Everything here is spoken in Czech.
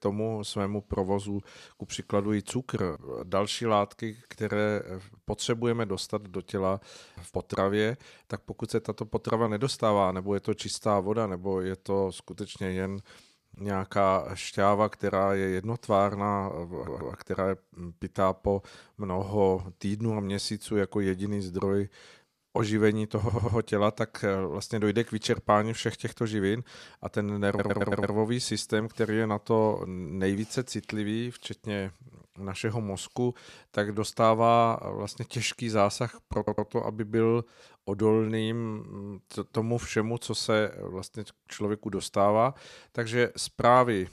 tomu svému provozu, ku příkladu i cukr, další látky, které potřebujeme dostat do těla v potravě. Tak pokud se tato potrava nedostává, nebo je to čistá voda, nebo je to skutečně jen. Nějaká šťáva, která je jednotvárná a která je pitá po mnoho týdnů a měsíců jako jediný zdroj oživení toho těla, tak vlastně dojde k vyčerpání všech těchto živin a ten nervový systém, který je na to nejvíce citlivý, včetně našeho mozku, tak dostává vlastně těžký zásah pro to, aby byl odolným tomu všemu, co se vlastně člověku dostává. Takže zprávy